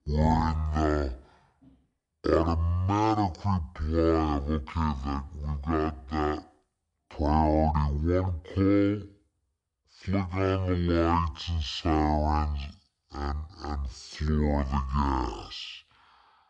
We're yeah. in the automatic reply of, okay that we've got that priority one call, flick on the lights and sirens and and floor the gas.